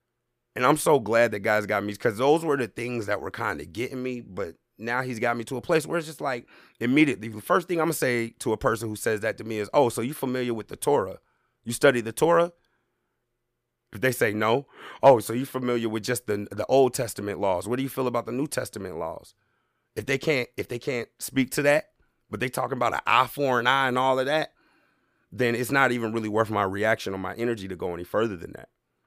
And I'm so glad that guys has got me, cause those were the things that were kind of getting me. But now He's got me to a place where it's just like immediately the first thing I'm gonna say to a person who says that to me is, "Oh, so you familiar with the Torah? You study the Torah?" If they say no, "Oh, so you familiar with just the the Old Testament laws? What do you feel about the New Testament laws?" If they can't if they can't speak to that, but they talking about an eye for an eye and all of that, then it's not even really worth my reaction or my energy to go any further than that.